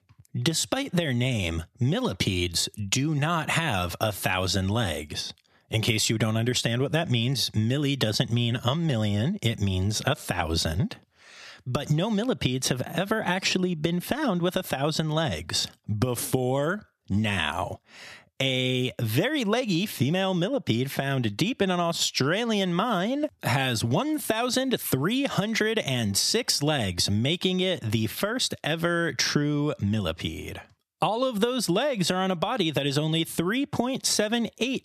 Despite their name, millipedes do not have a thousand legs. In case you don't understand what that means, milli doesn't mean a million, it means a thousand. But no millipedes have ever actually been found with a thousand legs before now a very leggy female millipede found deep in an australian mine has 1306 legs making it the first ever true millipede all of those legs are on a body that is only